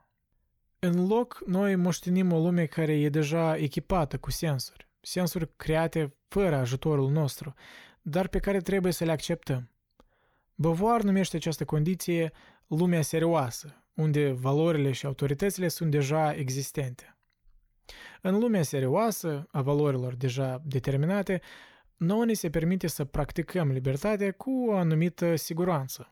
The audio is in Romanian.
în loc, noi moștenim o lume care e deja echipată cu sensuri. Sensuri create fără ajutorul nostru, dar pe care trebuie să le acceptăm. Băvoar numește această condiție lumea serioasă, unde valorile și autoritățile sunt deja existente. În lumea serioasă a valorilor deja determinate, nouă ne se permite să practicăm libertatea cu o anumită siguranță.